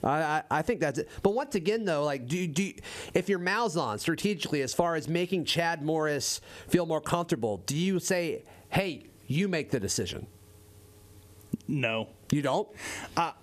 I, I, I think that's it. But once again though, like do, do, if your mouths on strategically as far as making Chad Morris feel more comfortable, do you say, hey, you make the decision? No. You don't? Uh,